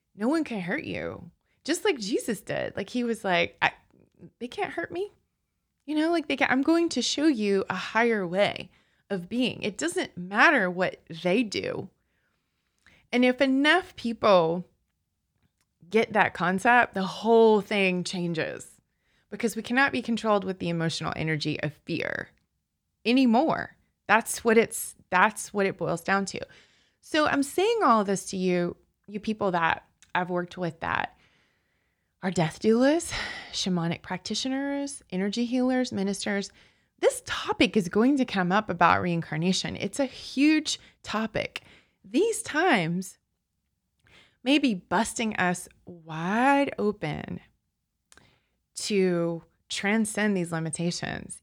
no one can hurt you just like Jesus did like he was like i they can't hurt me you know like they can, i'm going to show you a higher way of being it doesn't matter what they do and if enough people get that concept the whole thing changes because we cannot be controlled with the emotional energy of fear anymore that's what it's that's what it boils down to so I'm saying all of this to you, you people that I've worked with that are death doulas, shamanic practitioners, energy healers, ministers. This topic is going to come up about reincarnation. It's a huge topic. These times may be busting us wide open to transcend these limitations,